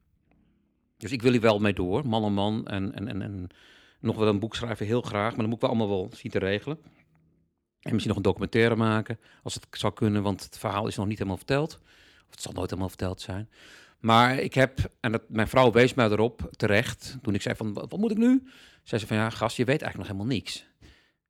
Dus ik wil hier wel mee door, man, om man en man. En, en, en nog wel een boek schrijven, heel graag. Maar dan ik we allemaal wel zien te regelen. En misschien nog een documentaire maken. Als het zou kunnen, want het verhaal is nog niet helemaal verteld. Of het zal nooit helemaal verteld zijn. Maar ik heb, en het, mijn vrouw wees mij erop terecht. Toen ik zei: van, wat, wat moet ik nu? zei ze: Van ja, gast, je weet eigenlijk nog helemaal niks.